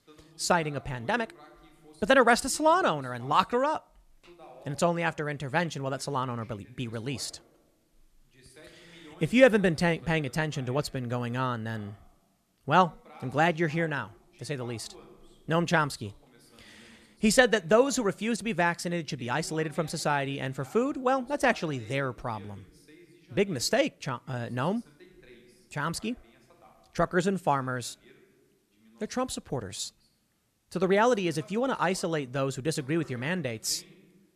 citing a pandemic but then arrest a salon owner and lock her up and it's only after intervention will that salon owner be released if you haven't been t- paying attention to what's been going on, then, well, I'm glad you're here now, to say the least. Noam Chomsky. He said that those who refuse to be vaccinated should be isolated from society, and for food, well, that's actually their problem. Big mistake, Ch- uh, Noam Chomsky. Truckers and farmers, they're Trump supporters. So the reality is, if you want to isolate those who disagree with your mandates,